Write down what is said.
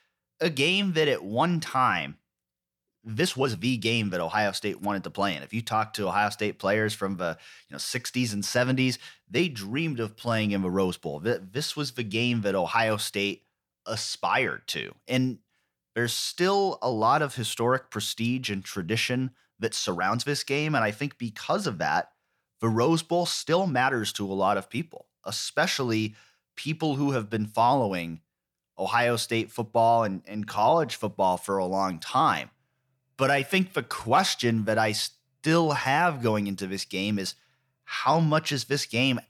a game that at one time this was the game that ohio state wanted to play and if you talk to ohio state players from the you know 60s and 70s they dreamed of playing in the rose bowl this was the game that ohio state aspired to and there's still a lot of historic prestige and tradition that surrounds this game. And I think because of that, the Rose Bowl still matters to a lot of people, especially people who have been following Ohio State football and, and college football for a long time. But I think the question that I still have going into this game is how much is this game